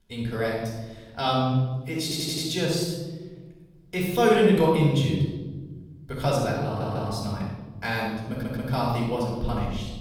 incorrect. Um, it's just if Foden had got injured because of that last night, and McCarthy wasn't punished